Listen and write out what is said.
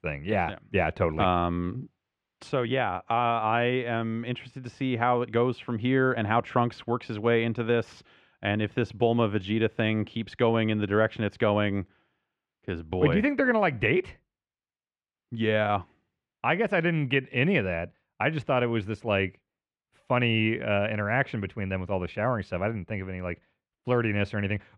thing. Yeah. Yeah, yeah totally. Um, so yeah, uh, I am interested to see how it goes from here and how Trunks works his way into this, and if this Bulma Vegeta thing keeps going in the direction it's going. Because boy, wait, do you think they're gonna like date? Yeah, I guess I didn't get any of that. I just thought it was this like funny uh, interaction between them with all the showering stuff. I didn't think of any like flirtiness or anything.